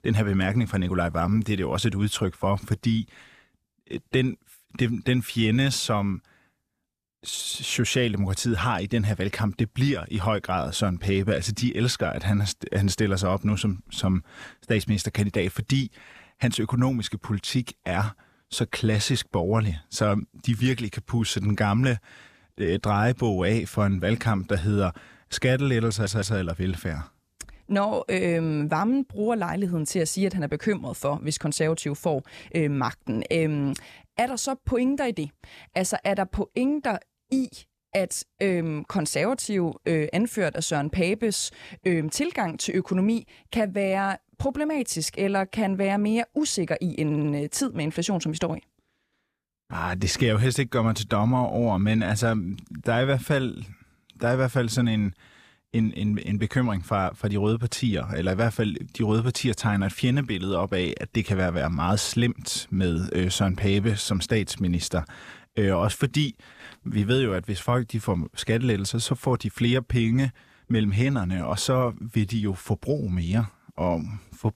den her bemærkning fra Nikolaj Vammen, det er det jo også et udtryk for, fordi den, den, den fjende, som... Socialdemokratiet har i den her valgkamp. Det bliver i høj grad sådan, Pape. Altså, de elsker, at han, st- han stiller sig op nu som, som statsministerkandidat, fordi hans økonomiske politik er så klassisk borgerlig, så de virkelig kan pusse den gamle øh, drejebog af for en valgkamp, der hedder Skattelettelser eller Velfærd. Når øh, Vammen bruger lejligheden til at sige, at han er bekymret for, hvis konservative får øh, magten, øh, er der så pointer i det? Altså er der pointer i at øh, konservativ, øh, anført af Søren Pabes, øh, tilgang til økonomi kan være problematisk, eller kan være mere usikker i en øh, tid med inflation som historie? i? Arh, det skal jeg jo helst ikke gøre mig til dommer over, men altså, der er i hvert fald, der er i hvert fald sådan en, en, en, en bekymring fra, fra de røde partier, eller i hvert fald de røde partier tegner et fjendebillede op af, at det kan være, være meget slemt med øh, Søren Pape som statsminister. Også fordi vi ved jo, at hvis folk de får skattelettelser, så får de flere penge mellem hænderne, og så vil de jo forbruge mere. Og